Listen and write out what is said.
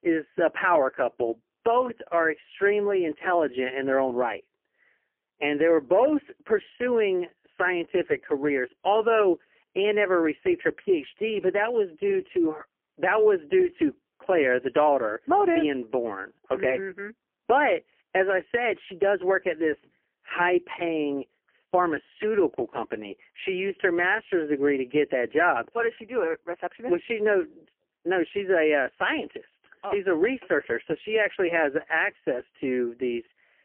is a power couple. Both are extremely intelligent in their own right and they were both pursuing scientific careers although Anne never received her PhD but that was due to her, that was due to Claire the daughter Motive. being born okay mm-hmm. but as i said she does work at this high paying pharmaceutical company she used her master's degree to get that job what does she do a receptionist well she no no she's a, a scientist oh. she's a researcher so she actually has access to these